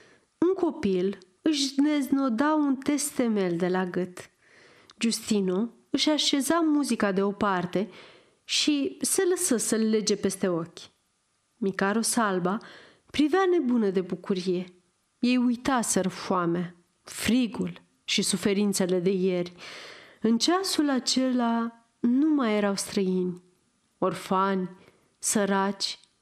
Un copil își neznoda un testemel de la gât. Justino își așeza muzica de o parte și se lăsă să-l lege peste ochi. Micaro Salba privea nebună de bucurie. Ei uita săr frigul și suferințele de ieri. În ceasul acela nu mai erau străini, orfani, săraci